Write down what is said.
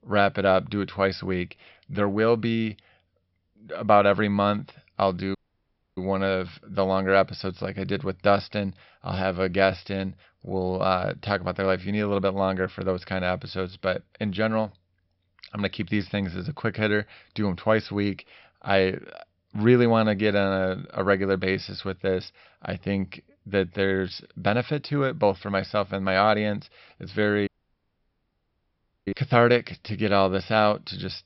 wrap it up, do it twice a week. There will be about every month, I'll do one of the longer episodes like I did with Dustin. I'll have a guest in, we'll uh, talk about their life. You need a little bit longer for those kind of episodes, but in general, I'm going to keep these things as a quick hitter, do them twice a week. I really want to get on a, a regular basis with this. I think. That there's benefit to it, both for myself and my audience. It's very cathartic to get all this out, to just